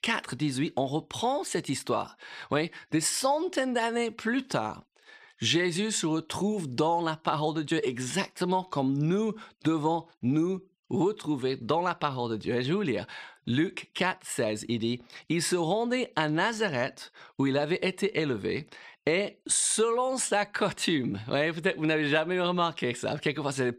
4, 18, on reprend cette histoire. Oui. Des centaines d'années plus tard, Jésus se retrouve dans la parole de Dieu exactement comme nous devons nous. Retrouvé dans la parole de Dieu. Et je vais vous lire. Luc 4, 16, il dit Il se rendait à Nazareth, où il avait été élevé, et selon sa coutume. Vous, voyez, vous n'avez jamais remarqué ça. Quelquefois, c'est des